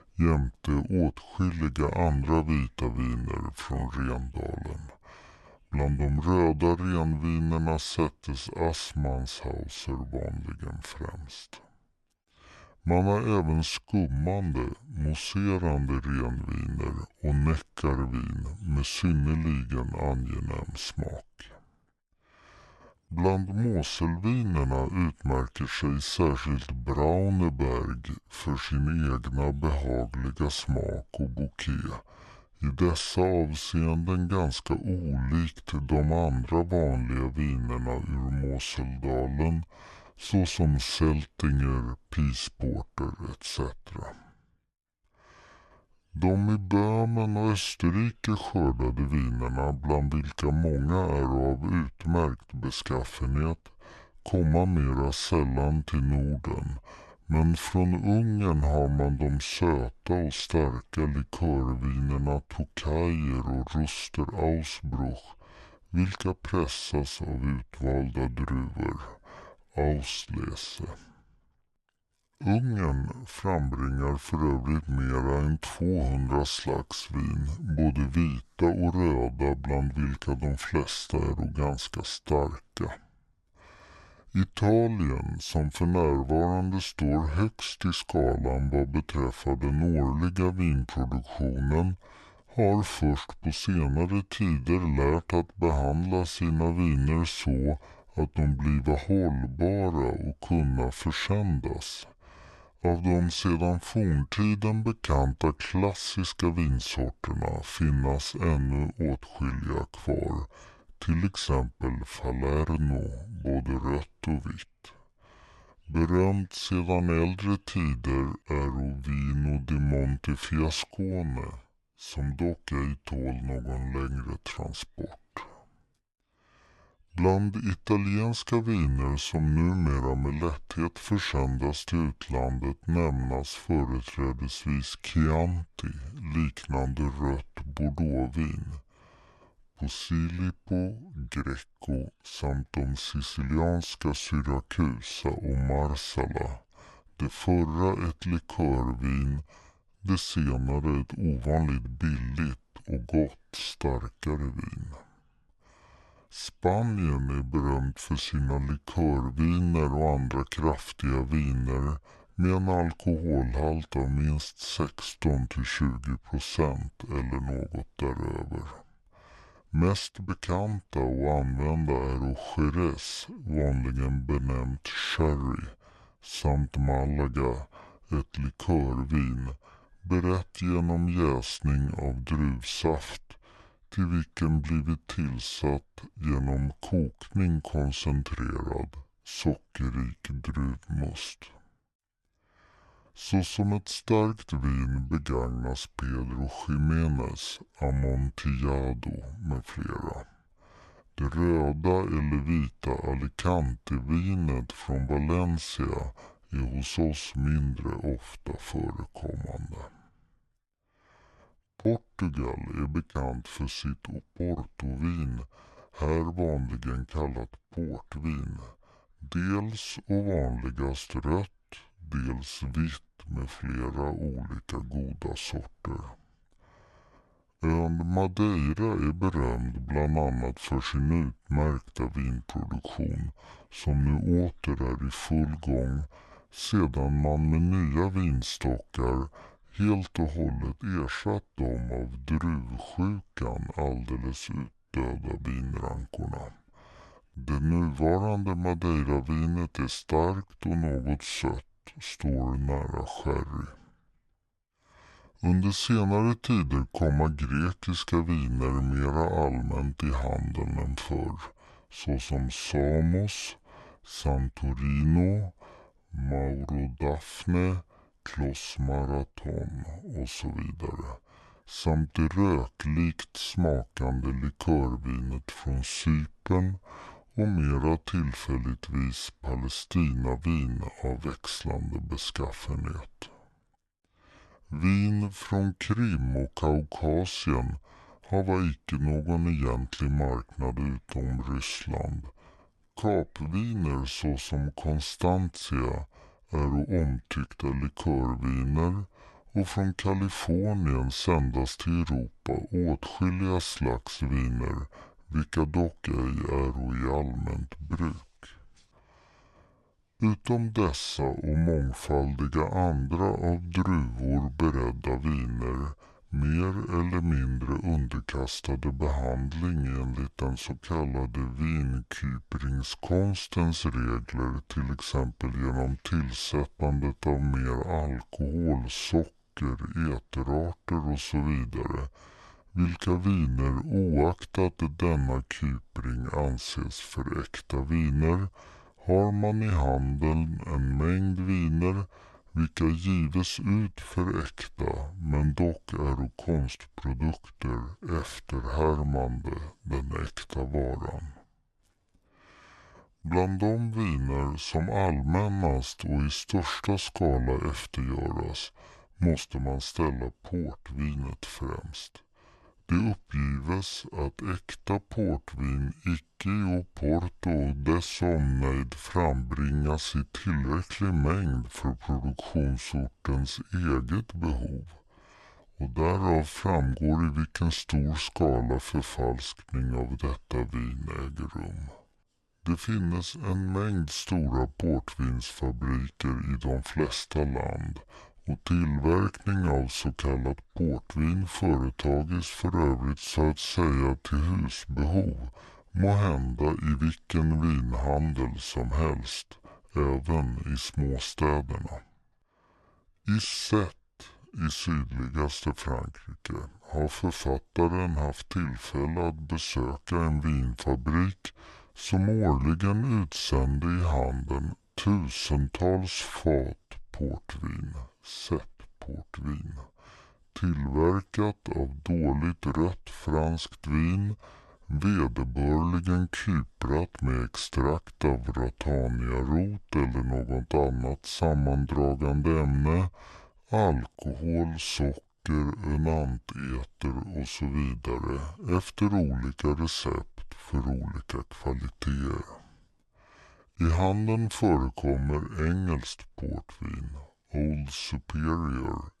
jämte åtskilliga andra vita viner från Rendalen. Bland de röda renvinerna sättes Assmannshauser vanligen främst. Man har även skummande, mousserande renviner och näckarvin med synnerligen angenäm smak. Bland moselvinerna utmärker sig särskilt Brauneberg för sin egna behagliga smak och bouquet, i dessa avseenden ganska olikt de andra vanliga vinerna ur Moseldalen, såsom seltinger, Pisporter etc. De i Böhmen och Österrike skördade vinerna, bland vilka många är av utmärkt beskaffenhet, komma mera sällan till Norden, men från Ungern har man de söta och starka likörvinerna Tokajer och Ruster Ausbruch, vilka pressas av utvalda druvor, Auslese. Ungern frambringar för övrigt mera än 200 slags vin, både vita och röda, bland vilka de flesta är och ganska starka. Italien, som för närvarande står högst i skalan vad beträffar den årliga vinproduktionen, har först på senare tider lärt att behandla sina viner så att de blir hållbara och kunna försändas. Av de sedan forntiden bekanta klassiska vinsorterna finnas ännu åtskilliga kvar, till exempel Falerno, både rött och vitt. Berömt sedan äldre tider är o Vino di Montefiascone, som dock ej tål någon längre transport. Bland italienska viner som numera med lätthet försändas till utlandet nämnas företrädesvis Chianti, liknande rött bordeauxvin, Posilipo, Greco samt de sicilianska Syracusa och Marsala, det förra ett likörvin, det senare ett ovanligt billigt och gott starkare vin. Spanien är berömt för sina likörviner och andra kraftiga viner med en alkoholhalt av minst 16-20 procent eller något däröver. Mest bekanta och använda är Ocheres, vanligen benämnt sherry, samt malaga, ett likörvin, berätt genom jäsning av druvsaft, till vilken blivit tillsatt genom kokning koncentrerad, sockerrik druvmust. Så som ett starkt vin begagnas Pedro Jiménez, Amontillado med flera. Det röda eller vita Alicante-vinet från Valencia är hos oss mindre ofta förekommande. Portugal är bekant för sitt oportovin, här vanligen kallat portvin. Dels och vanligast rött, dels vitt med flera olika goda sorter. Ön Madeira är berömd bland annat för sin utmärkta vinproduktion, som nu åter är i full gång sedan man med nya vinstockar helt och hållet ersatt dem av druvsjukan alldeles utdöda vinrankorna. Det nuvarande madeiravinet är starkt och något sött, står nära sherry. Under senare tider kom grekiska viner mera allmänt i handeln än förr, såsom Samos, Santorino, Mauro Daphne, Kloss Marathon och så vidare, samt det röklikt smakande likörvinet från Cypern och mera tillfälligtvis palestina vin av växlande beskaffenhet. Vin från Krim och Kaukasien har var icke någon egentlig marknad utom Ryssland, Kapviner såsom Constantia är och omtyckta likörviner och från Kalifornien sändas till Europa åtskilliga slags viner, vilka dock ej äro i allmänt bruk. Utom dessa och mångfaldiga andra av druvor beredda viner, mer eller mindre underkastade behandling enligt den så kallade vinkypringskonstens regler, till exempel genom tillsättandet av mer alkohol, socker, eterarter och så vidare, vilka viner oaktat denna kypring anses för äkta viner, har man i handeln en mängd viner, vilka gives ut för äkta, men dock är och konstprodukter efterhärmande den äkta varan. Bland de viner som allmänast och i största skala eftergöras måste man ställa portvinet främst. Det uppgives att äkta portvin, icke port och porto och dess omnejd, frambringas i tillräcklig mängd för produktionsortens eget behov och därav framgår i vilken stor skala förfalskning av detta vin äger rum. Det finns en mängd stora portvinsfabriker i de flesta land och tillverkning av så kallat portvin företages för övrigt så att säga till husbehov, må hända i vilken vinhandel som helst, även i småstäderna. I sett i sydligaste Frankrike har författaren haft tillfälle att besöka en vinfabrik som årligen utsände i handen tusentals fat portvin, portvin, tillverkat av dåligt rött franskt vin, vederbörligen kyprat med extrakt av rataniarot eller något annat sammandragande ämne, alkohol, socker, unanteter och så vidare efter olika recept för olika kvaliteter. I handeln förekommer engelskt portvin, Old Superior,